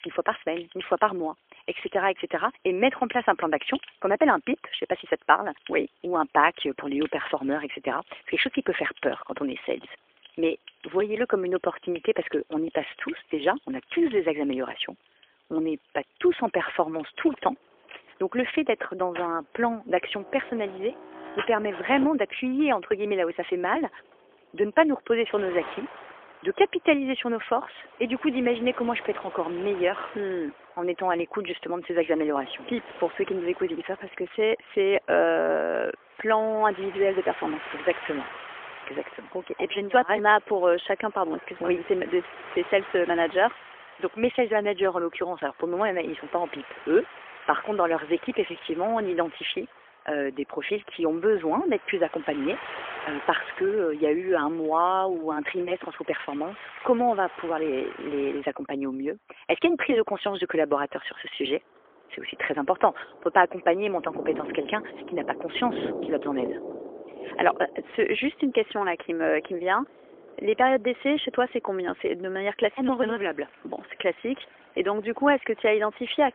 une fois par semaine, une fois par mois, etc., etc., et mettre en place un plan d'action ce qu'on appelle un PIP, je ne sais pas si ça te parle, oui. ou un PAC pour les hauts performeurs, etc. C'est quelque chose qui peut faire peur quand on est sales, mais voyez-le comme une opportunité parce que on y passe tous déjà, on a tous des améliorations, on n'est pas bah, tous en performance tout le temps. Donc le fait d'être dans un plan d'action personnalisé nous permet vraiment d'appuyer entre guillemets là où ça fait mal, de ne pas nous reposer sur nos acquis, de capitaliser sur nos forces et du coup d'imaginer comment je peux être encore meilleur hmm. en étant à l'écoute justement de ces améliorations. Pipe pour ceux qui nous écoutent, ils ça, parce que c'est c'est euh, plan individuel de performance. Exactement, exactement. Ok. Et toi, tu en et général... a pour euh, chacun, pardon, excuse-moi, oui. de, tes, de tes sales managers. Donc mes sales managers en l'occurrence. Alors pour le moment, y en a, ils sont pas en pipe, eux. Par contre, dans leurs équipes, effectivement, on identifie euh, des profils qui ont besoin d'être plus accompagnés euh, parce qu'il euh, y a eu un mois ou un trimestre en sous-performance. Comment on va pouvoir les, les, les accompagner au mieux Est-ce qu'il y a une prise de conscience du collaborateur sur ce sujet C'est aussi très important. On ne peut pas accompagner et monter en compétence quelqu'un qui n'a pas conscience qu'il a besoin d'aide. Alors, ce, juste une question là qui me, qui me vient. Les périodes d'essai chez toi, c'est combien C'est de manière classique en en renouvelable. Me... Bon, c'est classique. Et donc du coup, est-ce que tu as identifié à